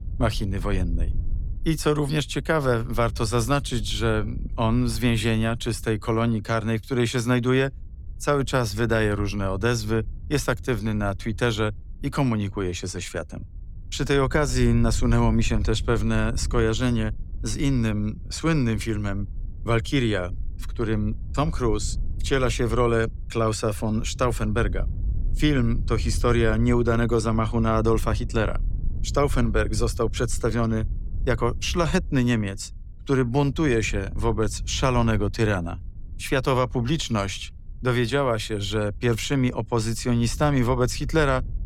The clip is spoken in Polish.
machiny wojennej. I co również ciekawe, warto zaznaczyć, że on z więzienia czy z tej kolonii karnej, w której się znajduje, cały czas wydaje różne odezwy, jest aktywny na Twitterze i komunikuje się ze światem. Przy tej okazji nasunęło mi się też pewne skojarzenie z innym słynnym filmem Walkiria, w którym Tom Cruise wciela się w rolę Klausa von Stauffenberga. Film to historia nieudanego zamachu na Adolfa Hitlera. Stauffenberg został przedstawiony jako szlachetny Niemiec, który buntuje się wobec szalonego tyrana. Światowa publiczność dowiedziała się, że pierwszymi opozycjonistami wobec Hitlera